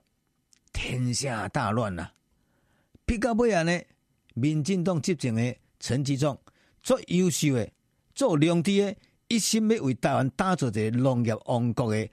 ，天下大乱呐、啊！踢到尾啊呢，民进党执政的陈吉仲，最优秀的、做良知的，一心要为台湾打造一个农业王国的